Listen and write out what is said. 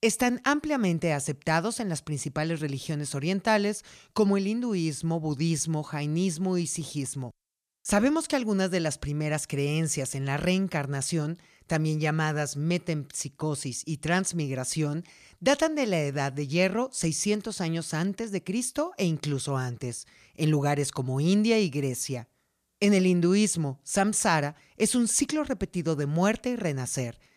están ampliamente aceptados en las principales religiones orientales, como el hinduismo, budismo, jainismo y sijismo. Sabemos que algunas de las primeras creencias en la reencarnación, también llamadas metempsicosis y transmigración, datan de la Edad de Hierro, 600 años antes de Cristo e incluso antes, en lugares como India y Grecia. En el hinduismo, samsara es un ciclo repetido de muerte y renacer,